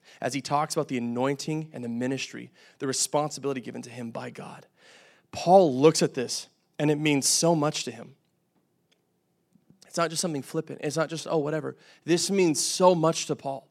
as he talks about the anointing and the ministry, the responsibility given to him by God. Paul looks at this and it means so much to him. It's not just something flippant, it's not just, oh, whatever. This means so much to Paul.